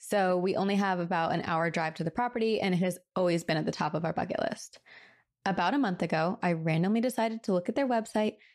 so we only have about an hour drive to the property, and it has always been at the top of our bucket list. About a month ago, I randomly decided to look at their website,